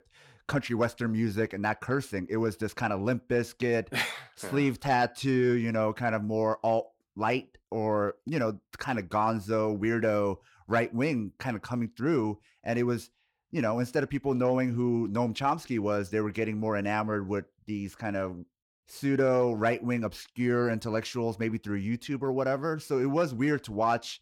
country western music and that cursing. It was this kind of limp biscuit, sleeve tattoo, you know, kind of more alt light or you know, kind of Gonzo weirdo. Right wing kind of coming through. And it was, you know, instead of people knowing who Noam Chomsky was, they were getting more enamored with these kind of pseudo right wing obscure intellectuals, maybe through YouTube or whatever. So it was weird to watch,